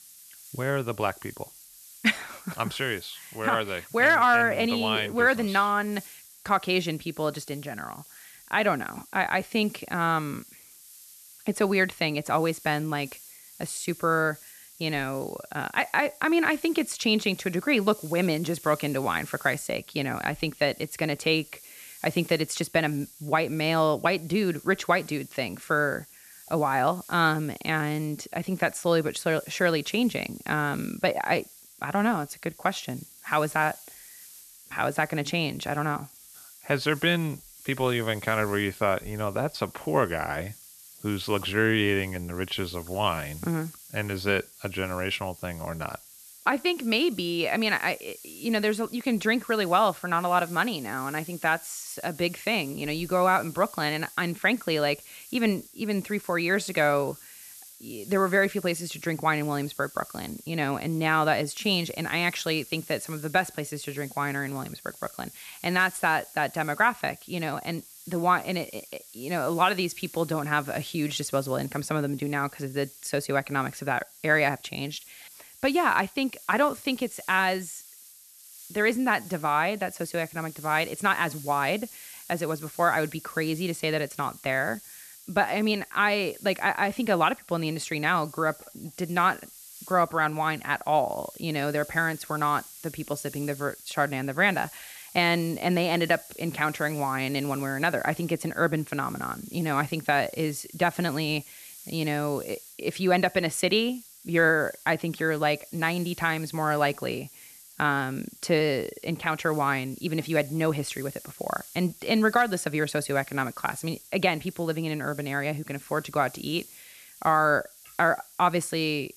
Where are the black people? I'm serious. Where are they? where any, are any? Where business? are the non-Caucasian people just in general? I don't know. I I think. Um, it's a weird thing. it's always been like a super you know uh, I, I, I mean I think it's changing to a degree. look, women just broke into wine for Christ's sake. you know I think that it's gonna take I think that it's just been a white male white dude, rich white dude thing for a while. Um, and I think that's slowly but surely changing. Um, but I I don't know. it's a good question. how is that how is that gonna change? I don't know. Has there been people you've encountered where you thought you know that's a poor guy? Who's luxuriating in the riches of wine, mm-hmm. and is it a generational thing or not? I think maybe. I mean, I you know, there's a, you can drink really well for not a lot of money now, and I think that's a big thing. You know, you go out in Brooklyn, and and frankly, like even even three four years ago, there were very few places to drink wine in Williamsburg, Brooklyn. You know, and now that has changed, and I actually think that some of the best places to drink wine are in Williamsburg, Brooklyn, and that's that that demographic. You know, and want and it, it, you know a lot of these people don't have a huge disposable income some of them do now because of the socioeconomics of that area have changed but yeah i think i don't think it's as there isn't that divide that socioeconomic divide it's not as wide as it was before i would be crazy to say that it's not there but i mean i like i, I think a lot of people in the industry now grew up did not grow up around wine at all you know their parents were not the people sipping the ver- chardonnay and the veranda and and they ended up encountering wine in one way or another i think it's an urban phenomenon you know i think that is definitely you know if you end up in a city you're i think you're like 90 times more likely um, to encounter wine even if you had no history with it before and and regardless of your socioeconomic class i mean again people living in an urban area who can afford to go out to eat are are obviously